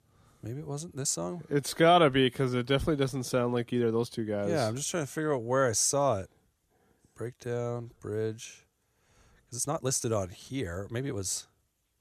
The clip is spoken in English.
Maybe it wasn't this song. It's got to be because it definitely doesn't sound like either of those two guys. Yeah, I'm just trying to figure out where I saw it. Breakdown, Bridge. Because it's not listed on here. Maybe it was.